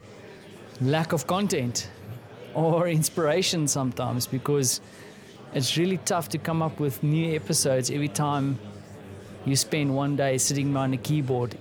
Lack of content or inspiration sometimes because it's really tough to come up with new episodes every time you spend one day sitting behind a keyboard